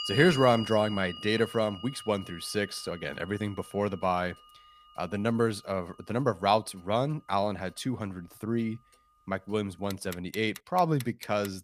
So here's where I'm drawing my data from weeks one through six. So again, everything before the bye, uh, the numbers of the number of routes run, Allen had 203, Mike Williams 178, probably because